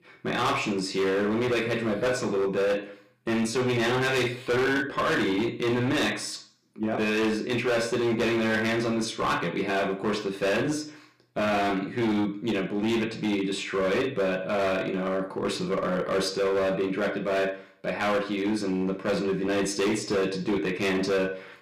my options here. Let me like hedge my bets a little bit. And so we now have a third party in the mix yep. that is interested in getting their hands on this rocket. We have, of course, the Feds um, who you know believe it to be destroyed, but uh, you know, our course of are, are still uh, being directed by by Howard Hughes and the President of the United States to to do what they can to